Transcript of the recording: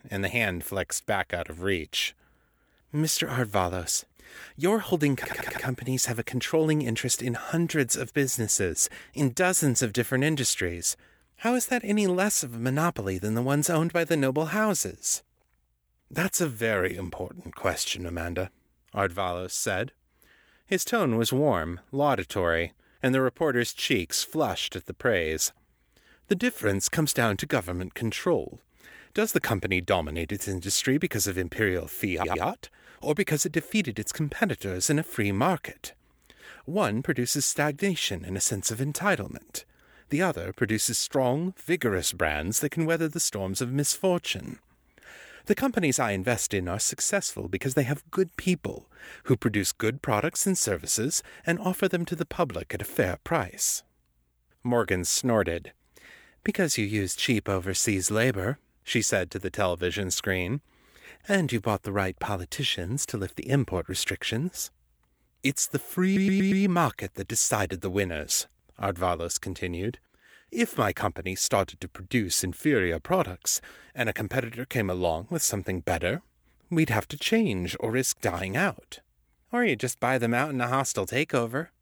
and the hand flexed back out of reach. Mr. Ardvalos, your holding companies have a controlling interest in hundreds of businesses, in dozens of different industries. How is that any less of a monopoly than the ones owned by the noble houses? That's a very important question, Amanda, Ardvalos said. His tone was warm, laudatory, and the reporter's cheeks flushed at the praise. The difference comes down to government control. Does the company dominate its industry because of imperial fiat? Or because it defeated its competitors in a free market. One produces stagnation and a sense of entitlement. The other produces strong, vigorous brands that can weather the storms of misfortune. The companies I invest in are successful because they have good people, who produce good products and services and offer them to the public at a fair price." Morgan snorted. "Because you use cheap overseas labor," she said to the television screen. And you bought the right politicians to lift the import restrictions. It's the free market that decided the winners. Ardvalos continued. If my company started to produce inferior products and a competitor came along with something better, we'd have to change or risk dying out. or you just buy them out in a hostile takeover.